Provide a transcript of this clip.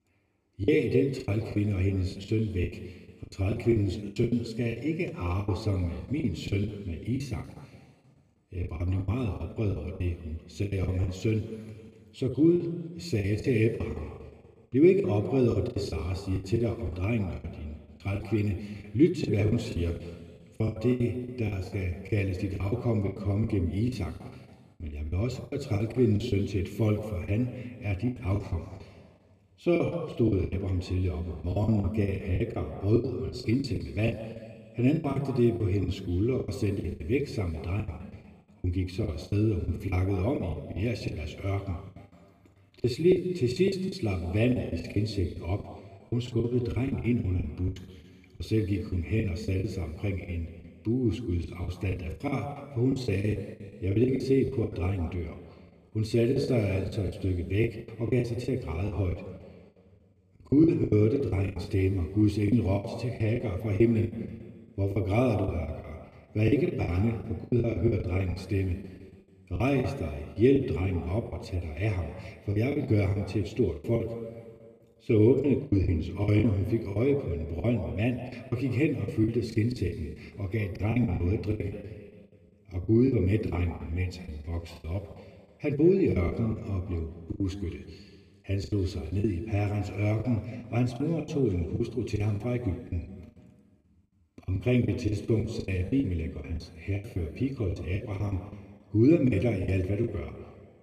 Ja, den trælkvinde og hendes søn væk, for trælkvindens søn skal ikke arve som min søn med Isak. Abraham blev meget opredt over det, hun sagde om hans søn. Så Gud sagde til Abraham, Bliv ikke opredt over det, Sarah siger til dig om drengen og din trælkvinde. Lyt til, hvad hun siger, for det, der skal kaldes dit afkom, vil komme gennem Isak. Men jeg vil også gøre trælkvindens søn til et folk, for han er dit afkom. Så stod Abraham tidlig op om morgenen og gav hakker, og brød og en skinsæk med vand. Han anbragte det på hendes skulder og sendte hende væk sammen med drengen. Hun gik så afsted, og hun flakkede om i Beershebas ørken. Til sidst slappede vandet i skinsækken op, og hun skubbede drengen ind under en busk, og selv gik hun hen og satte sig omkring en bueskuds afstand derfra, for hun sagde, jeg vil ikke se på, at drengen dør. Hun satte sig altså et stykke væk og gav sig til at græde højt. Gud hørte drengens stemme, og Guds engel råbte til Hagar fra himlen, Hvorfor græder du, Hagar? Vær ikke bange, for Gud har hørt drengens stemme. Rejs dig, hjælp drengen op og tag dig af ham, for jeg vil gøre ham til et stort folk. Så åbnede Gud hendes øjne, og hun fik øje på en brønd med vand, og gik hen og fyldte skinsækken, og gav drengen noget at drikke. Og Gud var med drengen, mens han voksede op. Han boede i ørkenen og blev buskyttet. Han slog sig ned i perens ørken, og hans mor tog en hustru til ham fra Ægypten. Omkring det tidspunkt sagde Abimelech og hans herfører Pikol til Abraham, Gud er med dig i alt, hvad du gør.